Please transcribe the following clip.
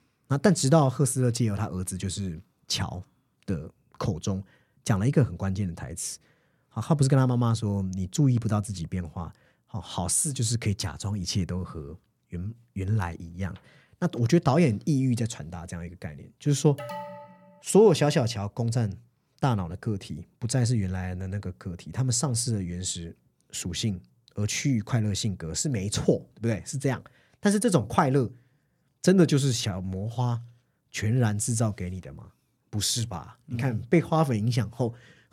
。那但直到赫斯特借由他儿子，就是乔的口中，讲了一个很关键的台词：，好，他不是跟他妈妈说，你注意不到自己变化，好，好事就是可以假装一切都和原原来一样。那我觉得导演抑郁在传达这样一个概念，就是说，所有小小乔攻占。大脑的个体不再是原来的那个个体，他们丧失了原始属性，而去快乐性格是没错，对不对？是这样。但是这种快乐真的就是小魔花全然制造给你的吗？不是吧？你、嗯、看被花粉影响后